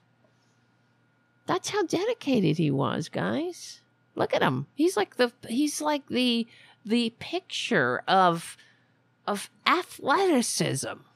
that's how dedicated he was guys look at him he's like the he's like the the picture of of athleticism